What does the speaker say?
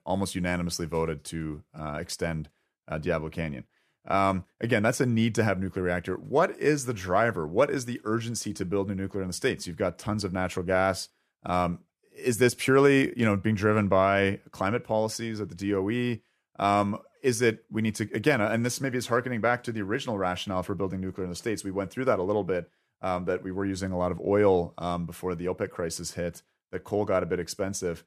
almost unanimously voted to uh, extend uh, Diablo Canyon. Um, again, that's a need to have nuclear reactor. What is the driver? What is the urgency to build new nuclear in the states? You've got tons of natural gas. Um, is this purely, you know, being driven by climate policies at the DOE? Um, is it we need to again? And this maybe is harkening back to the original rationale for building nuclear in the states. We went through that a little bit. Um, that we were using a lot of oil um, before the OPEC crisis hit. That coal got a bit expensive